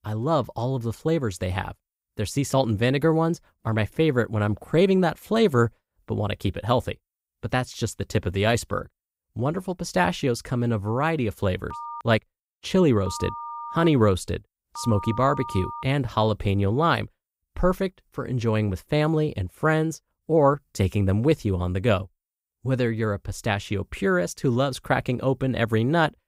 I love all of the flavors they have. Their sea salt and vinegar ones are my favorite when I'm craving that flavor, but want to keep it healthy. But that's just the tip of the iceberg. Wonderful pistachios come in a variety of flavors. Like chili roasted, honey roasted, smoky barbecue, and jalapeno lime, perfect for enjoying with family and friends or taking them with you on the go. Whether you're a pistachio purist who loves cracking open every nut